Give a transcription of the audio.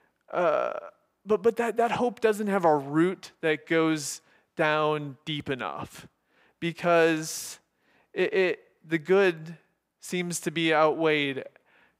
but but that, that hope doesn't have a root that goes down deep enough because it, it the good seems to be outweighed